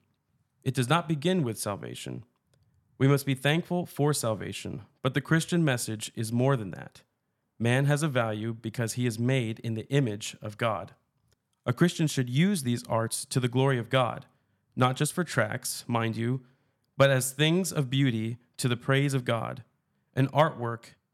It does not begin with salvation. We must be thankful for salvation, but the Christian message is more than that. Man has a value because he is made in the image of God. A Christian should use these arts to the glory of God, not just for tracts, mind you. But as things of beauty to the praise of God, an artwork